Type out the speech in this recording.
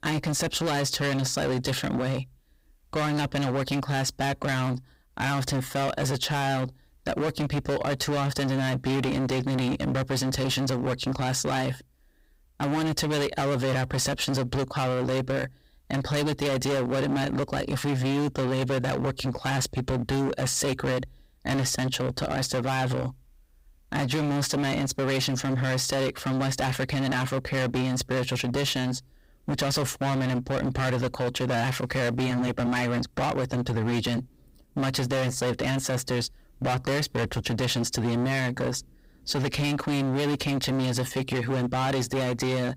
I conceptualized her in a slightly different way. Growing up in a working class background, I often felt as a child that working people are too often denied beauty and dignity in representations of working class life. I wanted to really elevate our perceptions of blue collar labor and play with the idea of what it might look like if we viewed the labor that working class people do as sacred and essential to our survival. I drew most of my inspiration from her aesthetic from West African and Afro Caribbean spiritual traditions, which also form an important part of the culture that Afro Caribbean labor migrants brought with them to the region, much as their enslaved ancestors brought their spiritual traditions to the Americas. So the Cane Queen really came to me as a figure who embodies the idea